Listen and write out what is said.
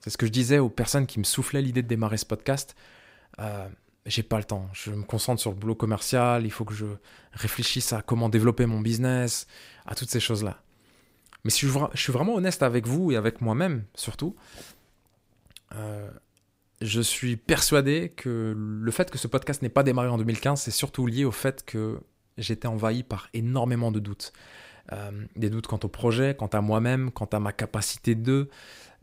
C'est ce que je disais aux personnes qui me soufflaient l'idée de démarrer ce podcast euh, j'ai pas le temps. Je me concentre sur le boulot commercial. Il faut que je réfléchisse à comment développer mon business, à toutes ces choses-là. Mais si je, je suis vraiment honnête avec vous et avec moi-même, surtout, euh, je suis persuadé que le fait que ce podcast n'ait pas démarré en 2015, c'est surtout lié au fait que j'étais envahi par énormément de doutes. Euh, des doutes quant au projet, quant à moi-même, quant à ma capacité de...